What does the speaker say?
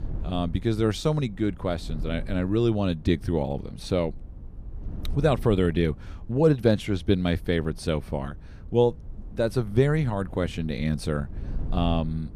because there are so many good questions and I, and I really want to dig through all of them so without further ado what adventure has been my favorite so far well that's a very hard question to answer um,